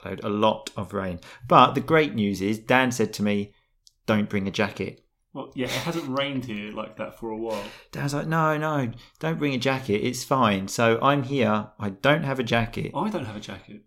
a lot of rain. But the great news is, Dan said to me, "Don't bring a jacket." Well, yeah, it hasn't rained here like that for a while. Dan's like, "No, no, don't bring a jacket. It's fine." So I'm here. I don't have a jacket. I don't have a jacket.